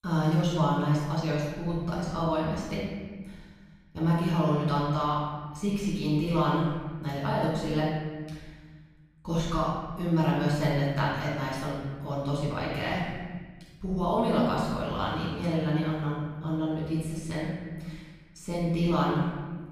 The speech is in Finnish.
jos vaan näistä asioista puhuttaisi avoimesti. Ja mäkin haluan nyt antaa siksikin tilan näille ajatuksille. Koska ymmärrän myös sen, että, että näistä on, on tosi vaikea puhua omilla kasvoillaan, niin mielelläni annan, annan nyt itse sen, sen tilan